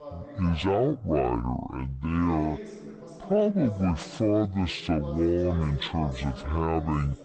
is Outrider, and they are probably farthest along in terms of having